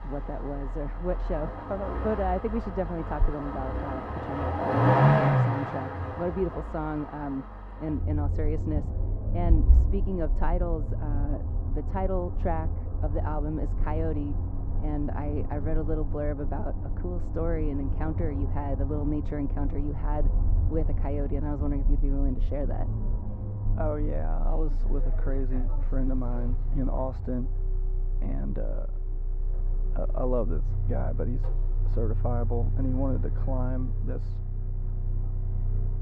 what that was or what show. Oh, yeah. But uh, I think we should definitely talk to them about uh, pitching that for their for their soundtrack. What a beautiful song. Um, in, in all seriousness. And speaking of titles, uh, the title track of the album is Coyote. And I, I read a little blurb about a cool story and encounter you had, a little nature encounter you had with a coyote. And I was wondering if you'd be willing to share that. Oh, yeah. I was with a crazy friend of mine in Austin. And uh, I-, I love this guy, but he's certifiable and he wanted to climb this